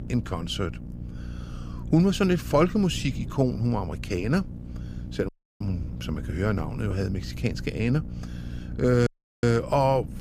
en concert. Hun var sådan et folkemusikikon, hun var amerikaner, selvom hun, som man kan høre navnet, jo havde meksikanske aner, øh, og